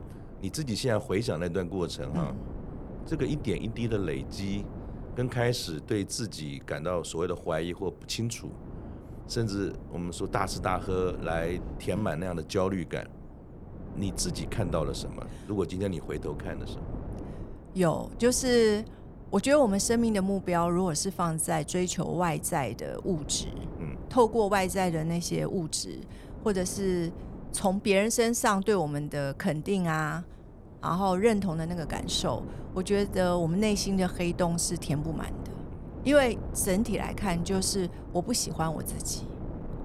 你自己现在回想那段过程哈，嗯、这个一点一滴的累积，跟开始对自己感到所谓的怀疑或不清楚，甚至我们说大吃大喝来填满那样的焦虑感，你自己看到了什么？如果今天你回头看的时候，有就是。我觉得我们生命的目标，如果是放在追求外在的物质，嗯，透过外在的那些物质，或者是从别人身上对我们的肯定啊，然后认同的那个感受，我觉得我们内心的黑洞是填不满的。嗯、因为整体来看，就是我不喜欢我自己